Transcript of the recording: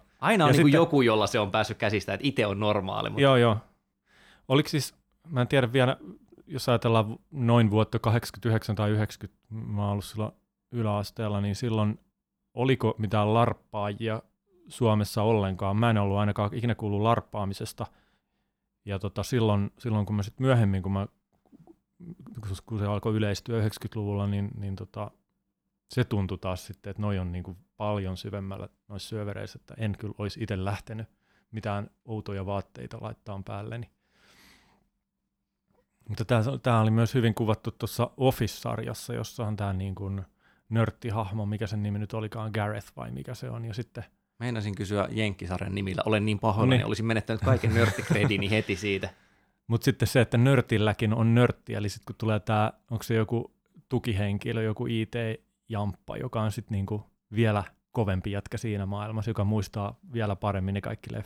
Aina on niin sitten... joku, jolla se on päässyt käsistä, että itse on normaali. Mutta... Joo, jo. Oliko siis, mä en tiedä vielä, jos ajatellaan noin vuotta 89 tai 90, mä oon sillä yläasteella, niin silloin oliko mitään larppaajia Suomessa ollenkaan? Mä en ollut ainakaan ikinä kuullut larppaamisesta. Ja tota, silloin, silloin, kun mä sitten myöhemmin, kun, mä, kun se alkoi yleistyä 90-luvulla, niin, niin tota, se tuntuu taas sitten, että noin on niin kuin paljon syvemmällä noissa syövereissä, että en kyllä olisi itse lähtenyt mitään outoja vaatteita laittaa päälle. Mutta tää oli myös hyvin kuvattu tuossa Office-sarjassa, jossa on tämä niin kuin nörtti-hahmo, mikä sen nimi nyt olikaan, Gareth vai mikä se on. Ja sitten. Meinasin kysyä Jenkkisarjan nimillä, olen niin pahoin, niin. että niin olisin menettänyt kaiken nörtti heti siitä. Mutta sitten se, että nörtilläkin on nörtti, eli sitten kun tulee tämä, onko se joku tukihenkilö, joku it jamppa, joka on sit niinku vielä kovempi jätkä siinä maailmassa, joka muistaa vielä paremmin ne kaikki